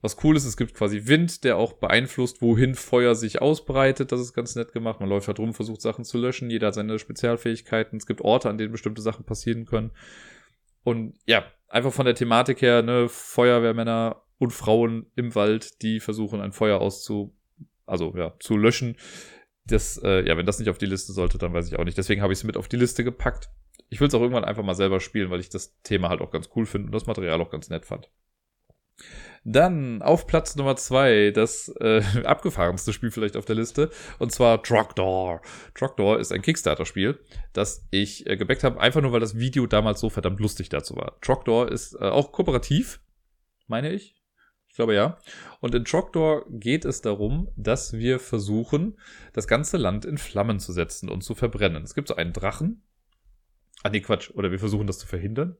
Was cool ist, es gibt quasi Wind, der auch beeinflusst, wohin Feuer sich ausbreitet. Das ist ganz nett gemacht. Man läuft rum, versucht Sachen zu löschen. Jeder hat seine Spezialfähigkeiten. Es gibt Orte, an denen bestimmte Sachen passieren können. Und ja, einfach von der Thematik her, ne, Feuerwehrmänner und Frauen im Wald, die versuchen, ein Feuer auszu, also ja, zu löschen. Das, äh, ja, wenn das nicht auf die Liste sollte, dann weiß ich auch nicht. Deswegen habe ich es mit auf die Liste gepackt. Ich will es auch irgendwann einfach mal selber spielen, weil ich das Thema halt auch ganz cool finde und das Material auch ganz nett fand. Dann auf Platz Nummer zwei das äh, abgefahrenste Spiel vielleicht auf der Liste, und zwar Trockdor. Trockdor ist ein Kickstarter-Spiel, das ich äh, gebackt habe, einfach nur weil das Video damals so verdammt lustig dazu war. Trockdor ist äh, auch kooperativ, meine ich. Ich glaube ja. Und in Trockdor geht es darum, dass wir versuchen, das ganze Land in Flammen zu setzen und zu verbrennen. Es gibt so einen Drachen. Ah ne, Quatsch. Oder wir versuchen das zu verhindern.